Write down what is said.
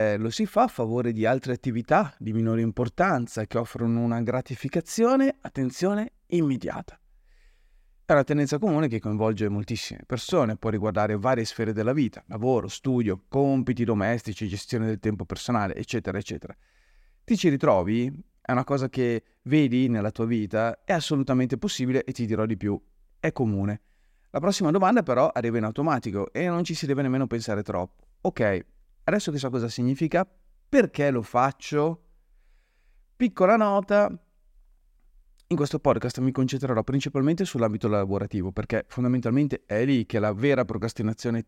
lo si fa a favore di altre attività di minore importanza che offrono una gratificazione, attenzione immediata. È una tendenza comune che coinvolge moltissime persone, può riguardare varie sfere della vita, lavoro, studio, compiti domestici, gestione del tempo personale, eccetera, eccetera. Ti ci ritrovi? È una cosa che vedi nella tua vita? È assolutamente possibile e ti dirò di più. È comune. La prossima domanda però arriva in automatico e non ci si deve nemmeno pensare troppo. Ok, adesso che so cosa significa, perché lo faccio? Piccola nota. In questo podcast mi concentrerò principalmente sull'ambito lavorativo perché fondamentalmente è lì che la vera procrastinazione